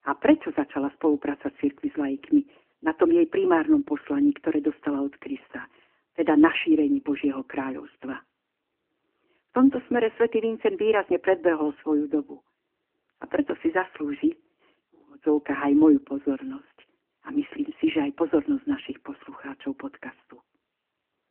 a prečo začala spolupráca církvy s lajkmi na tom jej primárnom poslaní, ktoré dostala od Krista, teda na šírení Božieho kráľovstva. V tomto smere svätý Vincent výrazne predbehol svoju dobu. A preto si zaslúži, v aj moju pozornosť. A myslím si, že aj pozornosť našich poslucháčov podcastu.